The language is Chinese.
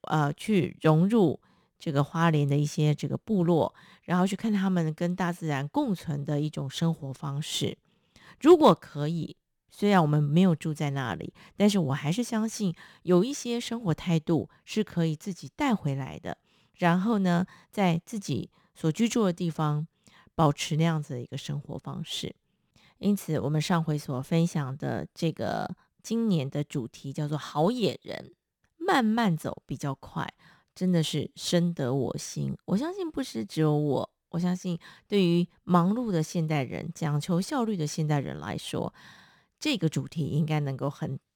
呃，去融入这个花莲的一些这个部落，然后去看他们跟大自然共存的一种生活方式。如果可以。虽然我们没有住在那里，但是我还是相信有一些生活态度是可以自己带回来的。然后呢，在自己所居住的地方保持那样子的一个生活方式。因此，我们上回所分享的这个今年的主题叫做“好野人，慢慢走比较快”，真的是深得我心。我相信不是只有我，我相信对于忙碌的现代人、讲求效率的现代人来说。这个主题应该能够很